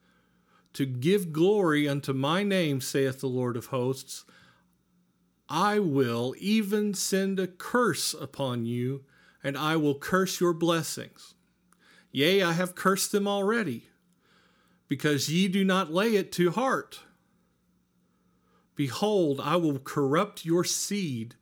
to give glory unto my name, saith the Lord of hosts, I will even send a curse upon you, and I will curse your blessings. Yea, I have cursed them already, because ye do not lay it to heart. Behold, I will corrupt your seed